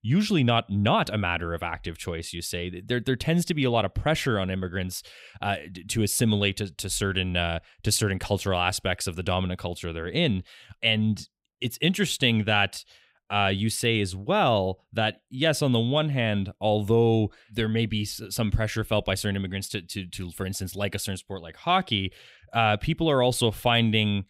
usually not not a matter of active choice you say there, there tends to be a lot of pressure on immigrants uh, to assimilate to, to certain uh, to certain cultural aspects of the dominant culture they're in and it's interesting that uh, you say as well that yes, on the one hand, although there may be some pressure felt by certain immigrants to, to, to for instance, like a certain sport like hockey, uh, people are also finding